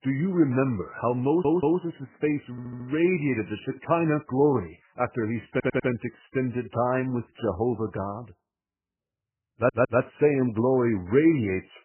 do you remember how moses' face radiated the shekinah glory after he spent extended time with jehovah god that same glory radiates